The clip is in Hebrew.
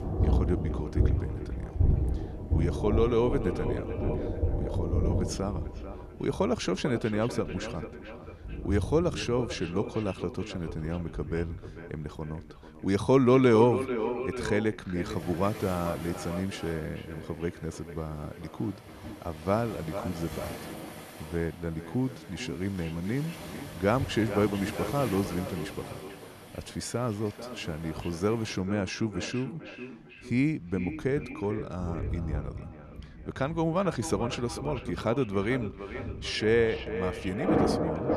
יכול להיות ביקורתי כלפי נתניהו. הוא יכול לא לאהוב את נתניהו. הוא יכול לא לאהוב את שרה. הוא יכול לחשוב שנתניהו קצת מושחת. הוא יכול לחשוב שלא כל ההחלטות שנתניהו מקבל הן נכונות. הוא יכול לא לאהוב את חלק מחבורת הליצנים שהם חברי כנסת בליכוד, אבל הליכוד זה בית. ולליכוד נשארים נאמנים, גם כשיש בעיה במשפחה, לא עוזבים את המשפחה. התפיסה הזאת שאני חוזר ושומע שוב ושוב, היא במוקד כל העניין הזה. וכאן כמובן החיסרון של השמאל, כי אחד הדברים שמאפיינים את השמאל,